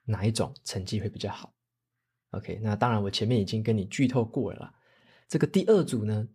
哪一种成绩会比较好？OK，那当然，我前面已经跟你剧透过了啦。这个第二组呢